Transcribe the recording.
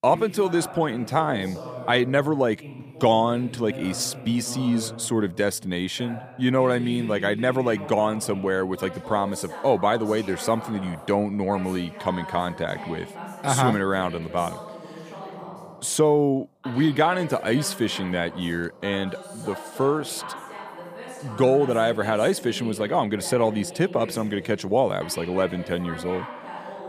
Up until this point in time, I had never, like, gone to, like, a species sort of destination. You know what I mean? Like, I'd never, like, gone somewhere with, like, the promise of, oh, by the way, there's something that you don't normally come in contact with uh-huh. swimming around on the bottom. So we had gotten into ice fishing that year. And the first goal that I ever had ice fishing was, like, oh, I'm going to set all these tip-ups and I'm going to catch a walleye. I was, like, 11, 10 years old.